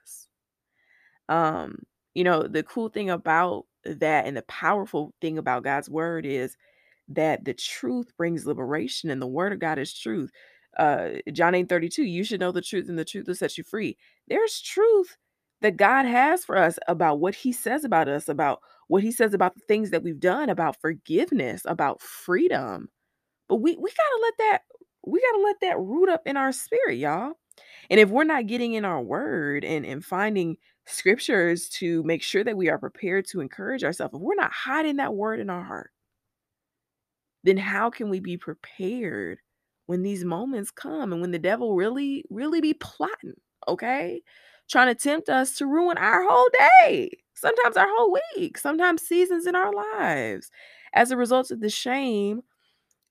Um, you know, the cool thing about that and the powerful thing about God's word is that the truth brings liberation and the word of God is truth. Uh John 8 32, you should know the truth, and the truth will set you free. There's truth that God has for us about what he says about us, about what he says about the things that we've done about forgiveness, about freedom. But we we got to let that we got to let that root up in our spirit, y'all. And if we're not getting in our word and and finding scriptures to make sure that we are prepared to encourage ourselves, if we're not hiding that word in our heart, then how can we be prepared when these moments come and when the devil really really be plotting, okay? Trying to tempt us to ruin our whole day, sometimes our whole week, sometimes seasons in our lives as a result of the shame